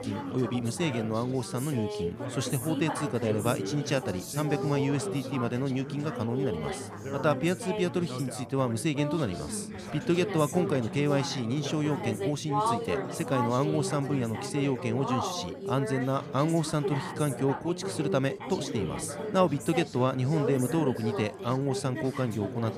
金及び無制限の暗号資産の入金そして法定通貨であれば1日当たり300万 USDT までの入金が可能になりますまたピアツーピア取引については無制限となりますビットゲットは今回の KYC 認証要件更新について世界の暗号資産分野の規制要件を遵守し安全な暗号資産取引環境を構築するためとしていますなおビットゲットは日本で無登録にて暗号資産交換業を行